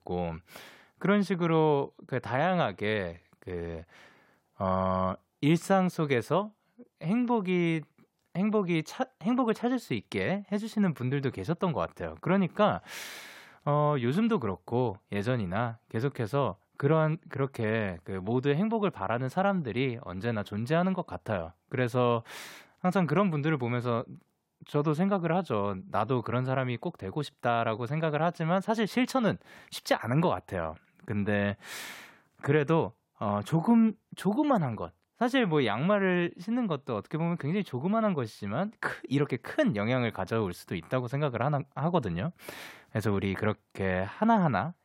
그런 식으로 그 다양하게 그 어~ 일상 속에서 행복이 행복이 행복을 찾을 수 있게 해주시는 분들도 계셨던 것 같아요 그러니까 어~ 요즘도 그렇고 예전이나 계속해서 그런 그렇게 그 모두의 행복을 바라는 사람들이 언제나 존재하는 것 같아요 그래서 항상 그런 분들을 보면서 저도 생각을 하죠. 나도 그런 사람이 꼭 되고 싶다라고 생각을 하지만 사실 실천은 쉽지 않은 것 같아요. 근데 그래도 어 조금, 조그만한 것. 사실 뭐 양말을 신는 것도 어떻게 보면 굉장히 조그만한 것이지만 크, 이렇게 큰 영향을 가져올 수도 있다고 생각을 하나, 하거든요. 그래서 우리 그렇게 하나하나